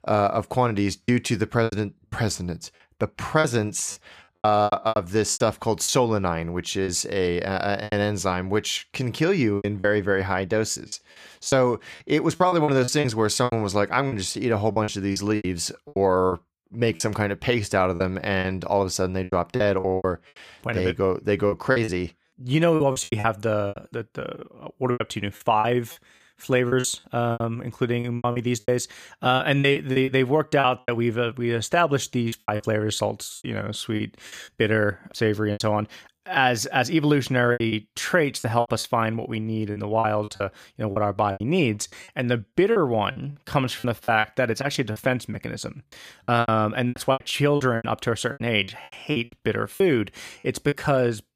Uh, of quantities due to the president, president, the presence uh, of this stuff called solanine, which is a, a an enzyme which can kill you in very very high doses. So it was probably one of those things where someone was like, "I'm going to just eat a whole bunch of these leaves or make some kind of paste out of them, and all of a sudden they drop dead or Point they go they go crazy." You know, obviously we have the the the what are we up to you new know, five flavors um, including umami these days uh, and they, they they've worked out that we've uh, we established these five flavors, salts you know sweet bitter savory and so on as as evolutionary traits to help us find what we need in the wild to you know what our body needs and the bitter one comes from the fact that it's actually a defense mechanism um, and that's why children up to a certain age hate bitter food it's because